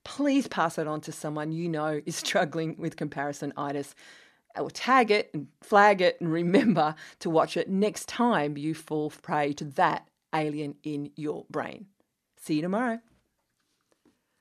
please pass it on to someone you know is struggling with comparison itis. I'll tag it and flag it and remember to watch it next time you fall prey to that alien in your brain. See you tomorrow.